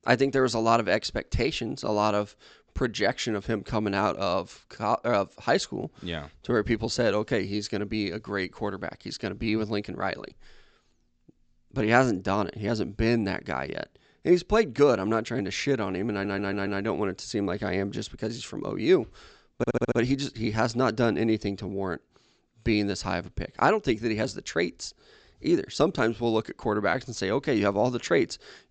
I think there was a lot of expectations, a lot of. Projection of him coming out of of high school, yeah, to where people said, okay, he's going to be a great quarterback. He's going to be with Lincoln Riley, but he hasn't done it. He hasn't been that guy yet. And he's played good. I'm not trying to shit on him, and I don't want it to seem like I am just because he's from OU. But he just he has not done anything to warrant being this high of a pick. I don't think that he has the traits either. Sometimes we'll look at quarterbacks and say, okay, you have all the traits.